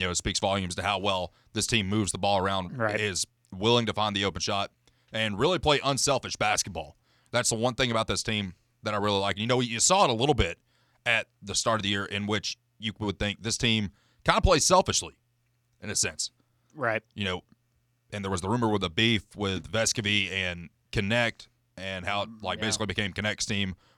it speaks volumes to how well this team moves the ball around right. is willing to find the open shot and really play unselfish basketball that's the one thing about this team that i really like you know you saw it a little bit at the start of the year in which you would think this team kind of plays selfishly in a sense right you know and there was the rumor with the beef with vescovi and connect and how um, it like yeah. basically became connect's team